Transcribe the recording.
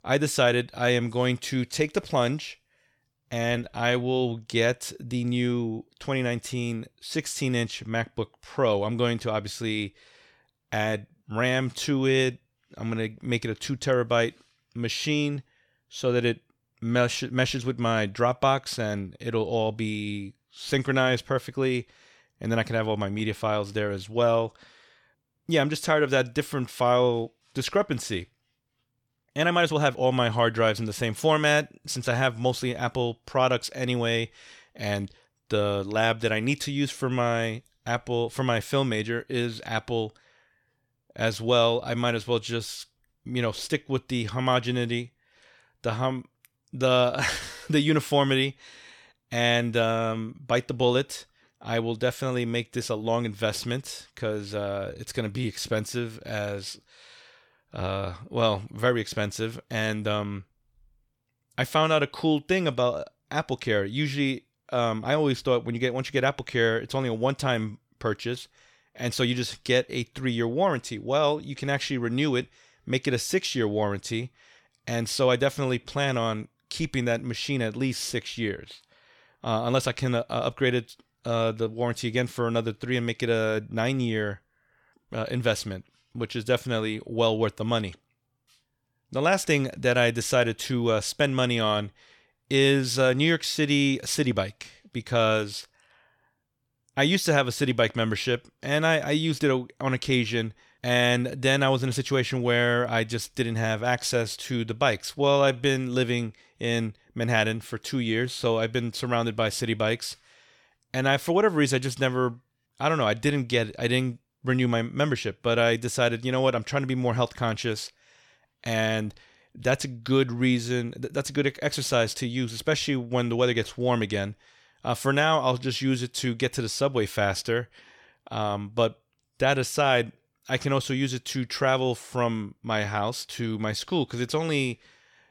I decided I am going to take the plunge and I will get the new 2019 16 inch MacBook Pro. I'm going to obviously add RAM to it, I'm going to make it a two terabyte machine so that it meshes with my Dropbox and it'll all be synchronized perfectly and then i can have all my media files there as well yeah i'm just tired of that different file discrepancy and i might as well have all my hard drives in the same format since i have mostly apple products anyway and the lab that i need to use for my apple for my film major is apple as well i might as well just you know stick with the homogeneity the hum the, the uniformity and um, bite the bullet I will definitely make this a long investment because uh, it's going to be expensive, as uh, well very expensive. And um, I found out a cool thing about AppleCare. Usually, um, I always thought when you get once you get AppleCare, it's only a one-time purchase, and so you just get a three-year warranty. Well, you can actually renew it, make it a six-year warranty, and so I definitely plan on keeping that machine at least six years, uh, unless I can uh, upgrade it. Uh, the warranty again for another three and make it a nine year uh, investment, which is definitely well worth the money. The last thing that I decided to uh, spend money on is a uh, New York City City bike because I used to have a City bike membership and I, I used it on occasion. And then I was in a situation where I just didn't have access to the bikes. Well, I've been living in Manhattan for two years, so I've been surrounded by City bikes. And I, for whatever reason, I just never, I don't know, I didn't get, I didn't renew my membership, but I decided, you know what, I'm trying to be more health conscious. And that's a good reason, that's a good exercise to use, especially when the weather gets warm again. Uh, for now, I'll just use it to get to the subway faster. Um, but that aside, I can also use it to travel from my house to my school because it's only